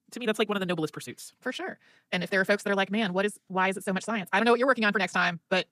to me that's like one of the noblest pursuits for sure and if there are folks that are like man what is why is it so much science i don't know what you're working on for next time but